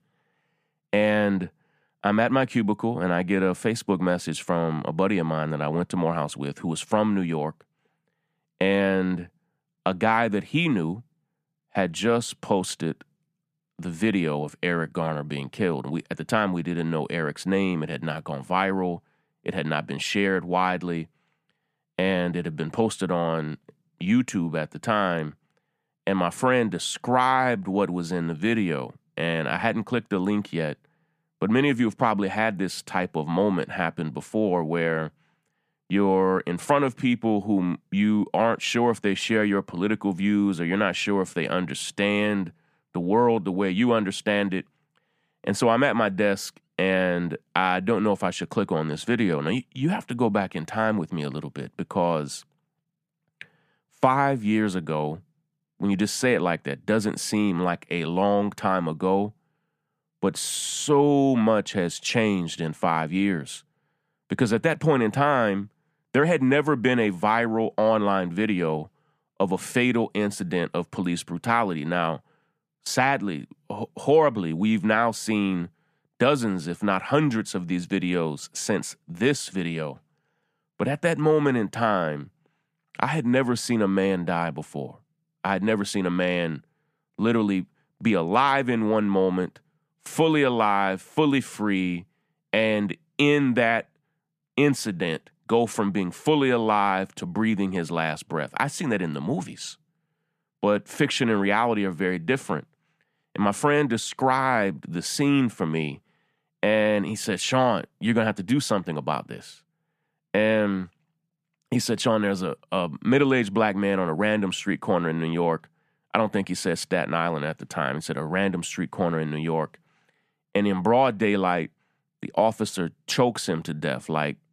And I'm at my cubicle and I get a Facebook message from a buddy of mine that I went to Morehouse with who was from New York. And a guy that he knew had just posted the video of Eric Garner being killed. We, at the time, we didn't know Eric's name, it had not gone viral. It had not been shared widely, and it had been posted on YouTube at the time. And my friend described what was in the video, and I hadn't clicked the link yet, but many of you have probably had this type of moment happen before where you're in front of people whom you aren't sure if they share your political views or you're not sure if they understand the world the way you understand it. And so I'm at my desk. And I don't know if I should click on this video. Now, you have to go back in time with me a little bit because five years ago, when you just say it like that, doesn't seem like a long time ago, but so much has changed in five years. Because at that point in time, there had never been a viral online video of a fatal incident of police brutality. Now, sadly, horribly, we've now seen. Dozens, if not hundreds, of these videos since this video. But at that moment in time, I had never seen a man die before. I had never seen a man literally be alive in one moment, fully alive, fully free, and in that incident go from being fully alive to breathing his last breath. I've seen that in the movies. But fiction and reality are very different. And my friend described the scene for me. And he said, Sean, you're going to have to do something about this. And he said, Sean, there's a, a middle-aged black man on a random street corner in New York. I don't think he said Staten Island at the time. He said a random street corner in New York. And in broad daylight, the officer chokes him to death like